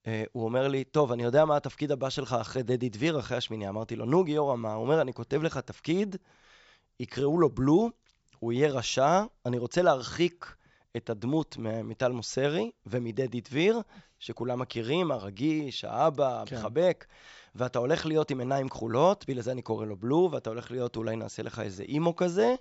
הוא אומר לי, טוב, אני יודע מה התפקיד הבא שלך אחרי דדי דביר, אחרי השמינייה. Yeah. אמרתי לו, נו, גיורם, מה? הוא אומר, אני כותב לך תפקיד, יקראו לו בלו, הוא יהיה רשע, אני רוצה להרחיק... את הדמות מטל מוסרי ומדדי דביר, די שכולם מכירים, הרגיש, האבא, המחבק, כן. ואתה הולך להיות עם עיניים כחולות, ובגלל זה אני קורא לו בלו, ואתה הולך להיות, אולי נעשה לך איזה אימו כזה,